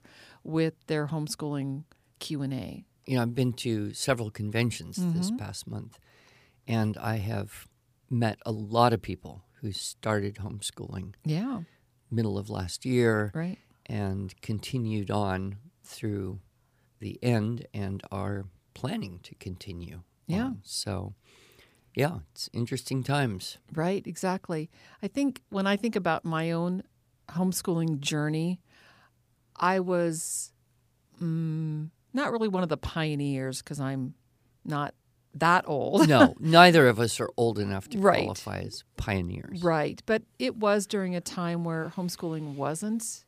with their homeschooling Q&A. You know, I've been to several conventions mm-hmm. this past month and I have met a lot of people who started homeschooling. Yeah. middle of last year. Right. and continued on through the end and are planning to continue. Yeah. On. So yeah, it's interesting times. Right, exactly. I think when I think about my own homeschooling journey, I was um, not really one of the pioneers because I'm not that old. no, neither of us are old enough to right. qualify as pioneers. Right, but it was during a time where homeschooling wasn't